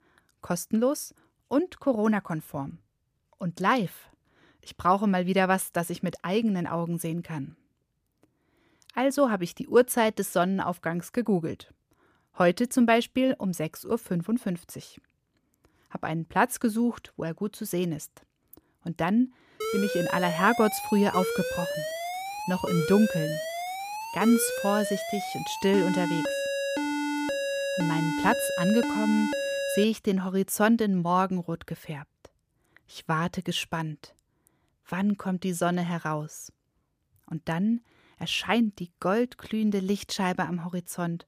kostenlos und Coronakonform. Und live. Ich brauche mal wieder was, das ich mit eigenen Augen sehen kann. Also habe ich die Uhrzeit des Sonnenaufgangs gegoogelt. Heute zum Beispiel um 6.55 Uhr. Habe einen Platz gesucht, wo er gut zu sehen ist. Und dann bin ich in aller Herrgottsfrühe aufgebrochen. Noch im Dunkeln. Ganz vorsichtig und still unterwegs meinen Platz angekommen, sehe ich den Horizont in Morgenrot gefärbt. Ich warte gespannt. Wann kommt die Sonne heraus? Und dann erscheint die goldglühende Lichtscheibe am Horizont